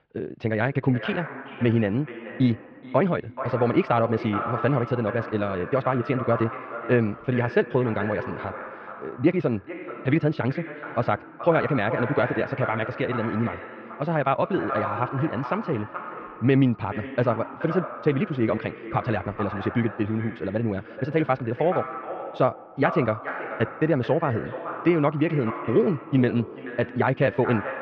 tænker jeg kan kommunikere med hinanden i øjenhøjde. altså hvor man ikke starter op med at sige hvor fanden har du ikke taget den opvask eller øh, det er også bare irriterende du gør det Øhm, fordi jeg har selv prøvet nogle gange, hvor jeg sådan har øh, virkelig sådan, jeg har virkelig taget en chance og sagt, prøv her, jeg kan mærke, at når du gør det der, så kan jeg bare mærke, at der sker et eller andet inde i mig. Og så har jeg bare oplevet, at jeg har haft en helt anden samtale med min partner. Altså, fordi så talte vi lige pludselig ikke omkring paptalerkner, eller som du siger, bygge et, et hyvnehus, eller hvad det nu er. Men så talte vi faktisk om det, der foregår. Så jeg tænker, det der med sårbarheden, det er jo nok i virkeligheden broen imellem, at jeg kan få en,